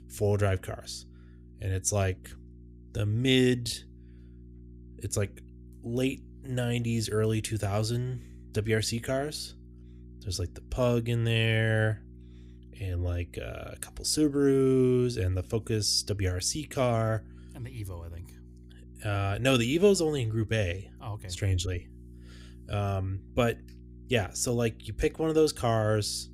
four drive cars and it's like the mid it's like late 90s early 2000 WRC cars there's like the pug in there and like uh, a couple Subarus and the Focus WRC car, and the Evo, I think. Uh, no, the Evo is only in Group A. Oh, okay, strangely. Um, but yeah, so like you pick one of those cars,